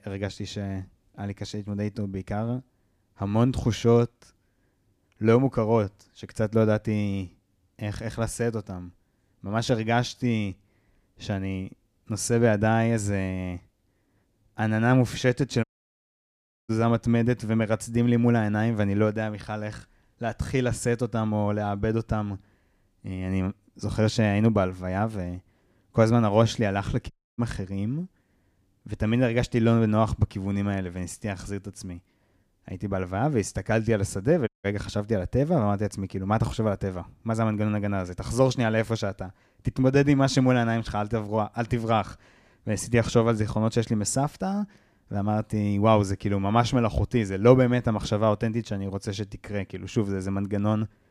שהיה לי קשה להתמודד איתו, בעיקר המון תחושות לא מוכרות, שקצת לא ידעתי איך, איך לשאת אותן. ממש הרגשתי... שאני נושא בידיי איזה עננה מופשטת של שבתזוזה מתמדת ומרצדים לי מול העיניים ואני לא יודע בכלל איך להתחיל לשאת אותם או לעבד אותם. אני זוכר שהיינו בהלוויה וכל הזמן הראש שלי הלך לכיוונים אחרים ותמיד הרגשתי לא בנוח בכיוונים האלה וניסיתי להחזיר את עצמי. הייתי בהלוואה והסתכלתי על השדה ולרגע חשבתי על הטבע ואמרתי לעצמי, כאילו, מה אתה חושב על הטבע? מה זה המנגנון הגנה הזה? תחזור שנייה לאיפה שאתה, תתמודד עם מה שמול העיניים שלך, אל תברח. תברח. וניסיתי לחשוב על זיכרונות שיש לי מסבתא ואמרתי, וואו, זה כאילו ממש מלאכותי, זה לא באמת המחשבה האותנטית שאני רוצה שתקרה. כאילו, שוב, זה איזה מנגנון